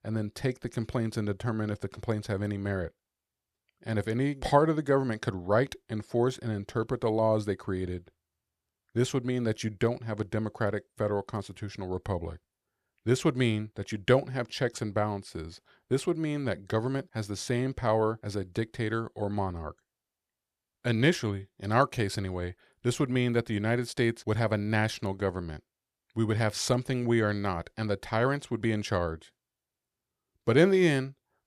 and then take the complaints and determine if the complaints have any merit. And if any part of the government could write, enforce, and interpret the laws they created, this would mean that you don't have a democratic federal constitutional republic. This would mean that you don't have checks and balances. This would mean that government has the same power as a dictator or monarch. Initially, in our case anyway, this would mean that the United States would have a national government. We would have something we are not, and the tyrants would be in charge. But in the end,